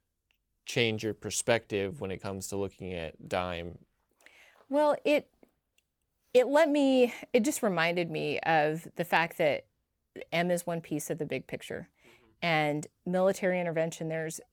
change your perspective when it comes to looking at DIME? Well, it. It let me. It just reminded me of the fact that M is one piece of the big picture, and military intervention. There's